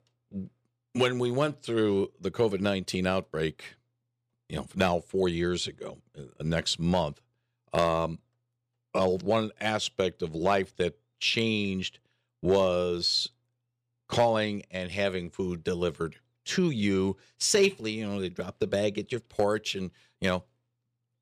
when we went through the COVID 19 outbreak, you know, now four years ago, next month, um, well, one aspect of life that Changed was calling and having food delivered to you safely. You know, they drop the bag at your porch and, you